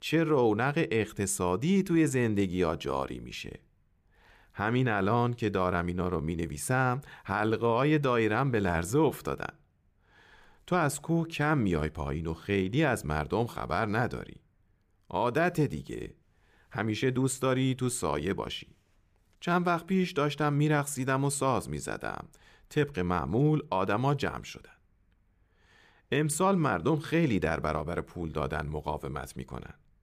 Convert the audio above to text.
چه رونق اقتصادی توی زندگی ها جاری میشه همین الان که دارم اینا رو مینویسم حلقه های دایرم به لرزه افتادن تو از کوه کم میای پایین و خیلی از مردم خبر نداری. عادت دیگه. همیشه دوست داری تو سایه باشی. چند وقت پیش داشتم میرخصیدم و ساز می زدم طبق معمول آدما جمع شدن امسال مردم خیلی در برابر پول دادن مقاومت میکنن